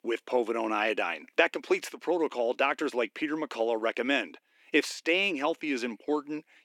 with povidone iodine. That completes the protocol doctors like Peter McCullough recommend. If staying healthy is important,